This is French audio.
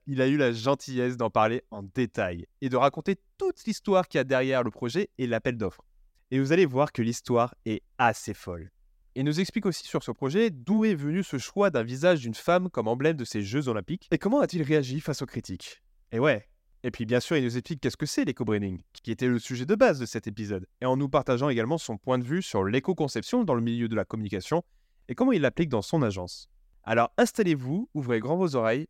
il a eu la gentillesse d'en parler en détail et de raconter toute l'histoire qu'il y a derrière le projet et l'appel d'offres. Et vous allez voir que l'histoire est assez folle. Et nous explique aussi sur ce projet d'où est venu ce choix d'un visage d'une femme comme emblème de ces Jeux Olympiques et comment a-t-il réagi face aux critiques. Et ouais. Et puis, bien sûr, il nous explique qu'est-ce que c'est l'éco-braining, qui était le sujet de base de cet épisode, et en nous partageant également son point de vue sur l'éco-conception dans le milieu de la communication et comment il l'applique dans son agence. Alors, installez-vous, ouvrez grand vos oreilles